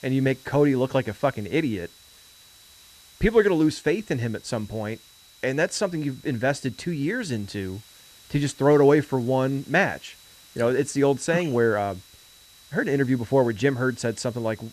and you make Cody look like a fucking idiot, people are gonna lose faith in him at some point, and that's something you've invested two years into, to just throw it away for one match. You know, it's the old saying where uh, I heard an interview before where Jim Heard said something like,